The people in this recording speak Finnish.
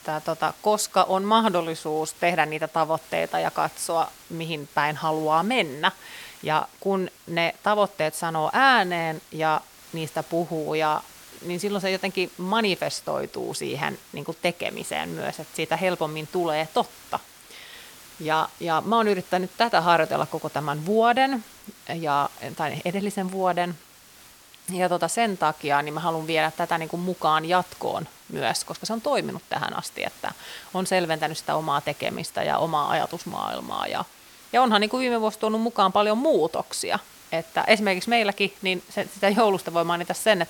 tota, koska on mahdollisuus tehdä niitä tavoitteita ja katsoa, mihin päin haluaa mennä. Ja kun ne tavoitteet sanoo ääneen ja niistä puhuu, ja, niin silloin se jotenkin manifestoituu siihen niinku tekemiseen myös, että siitä helpommin tulee totta. Ja, ja, mä oon yrittänyt tätä harjoitella koko tämän vuoden, ja, tai edellisen vuoden, ja tota sen takia niin mä haluan viedä tätä niin kuin mukaan jatkoon myös, koska se on toiminut tähän asti, että on selventänyt sitä omaa tekemistä ja omaa ajatusmaailmaa, ja, ja onhan niin kuin viime vuosi tuonut mukaan paljon muutoksia, että esimerkiksi meilläkin, niin sitä joulusta voi mainita sen,